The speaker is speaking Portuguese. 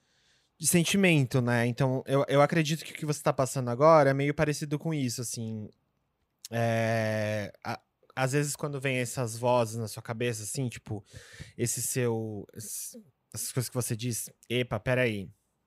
de sentimento, né? Então, eu, eu acredito que o que você tá passando agora é meio parecido com isso, assim. É. A, às vezes quando vem essas vozes na sua cabeça, assim, tipo... Esse seu... Esse, essas coisas que você diz. Epa, peraí.